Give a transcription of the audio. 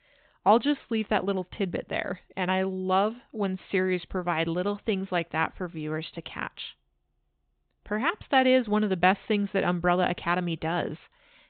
I'll just leave that little tidbit there, and I love when series provide little things like that for viewers to catch. Perhaps that is one of the best things that Umbrella Academy does.